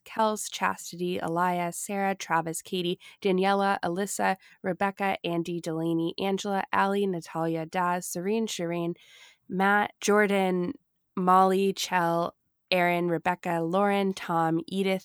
Kels, Chastity, Elias, Sarah, Travis, Katie, Daniela, Alyssa, Rebecca, Andy, Delaney, Angela, ali Natalia, Daz, Serene, Shireen, Matt, Jordan, Molly, Chell, Aaron, Rebecca, Lauren, Tom,